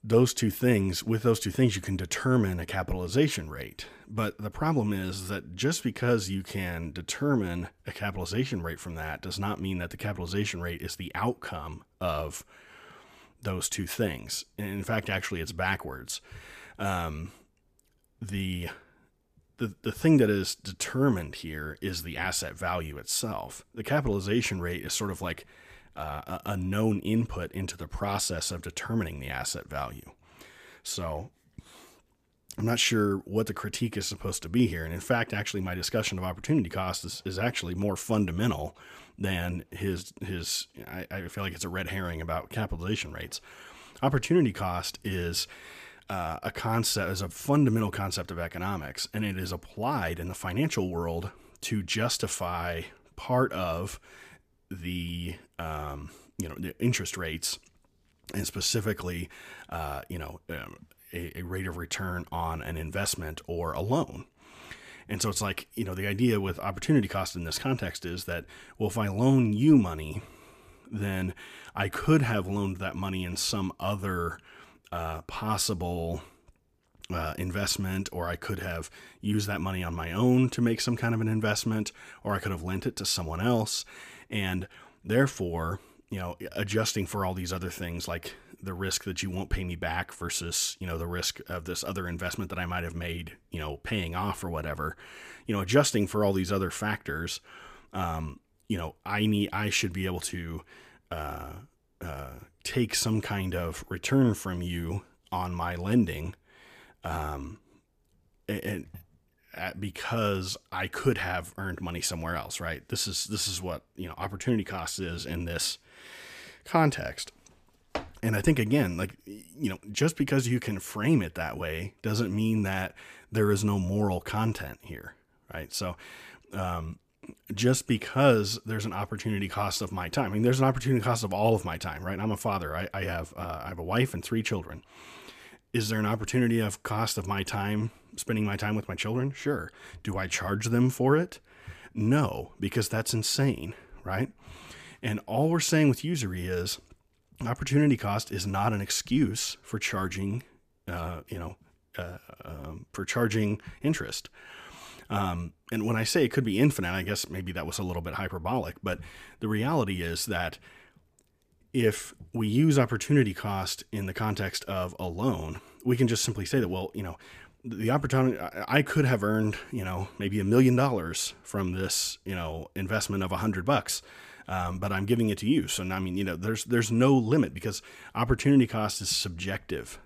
those two things with those two things you can determine a capitalization rate but the problem is that just because you can determine a capitalization rate from that does not mean that the capitalization rate is the outcome of those two things. In fact, actually, it's backwards. Um, the, the The thing that is determined here is the asset value itself. The capitalization rate is sort of like uh, a known input into the process of determining the asset value. So. I'm not sure what the critique is supposed to be here. And in fact, actually, my discussion of opportunity cost is, is actually more fundamental than his his you know, I, I feel like it's a red herring about capitalization rates. Opportunity cost is uh, a concept is a fundamental concept of economics, and it is applied in the financial world to justify part of the um, you know the interest rates and specifically uh, you know um a rate of return on an investment or a loan. And so it's like, you know, the idea with opportunity cost in this context is that, well, if I loan you money, then I could have loaned that money in some other uh, possible uh, investment, or I could have used that money on my own to make some kind of an investment, or I could have lent it to someone else. And therefore, you know adjusting for all these other things like the risk that you won't pay me back versus you know the risk of this other investment that I might have made you know paying off or whatever you know adjusting for all these other factors um you know i need i should be able to uh uh take some kind of return from you on my lending um and, and at, because i could have earned money somewhere else right this is this is what you know opportunity cost is in this Context, and I think again, like you know, just because you can frame it that way doesn't mean that there is no moral content here, right? So, um, just because there's an opportunity cost of my time, I mean, there's an opportunity cost of all of my time, right? And I'm a father. I, I have uh, I have a wife and three children. Is there an opportunity of cost of my time spending my time with my children? Sure. Do I charge them for it? No, because that's insane, right? And all we're saying with usury is, opportunity cost is not an excuse for charging, uh, you know, uh, um, for charging interest. Um, and when I say it could be infinite, I guess maybe that was a little bit hyperbolic. But the reality is that if we use opportunity cost in the context of a loan, we can just simply say that well, you know, the opportunity I could have earned, you know, maybe a million dollars from this, you know, investment of a hundred bucks. Um, but I'm giving it to you. so I mean, you know there's there's no limit because opportunity cost is subjective,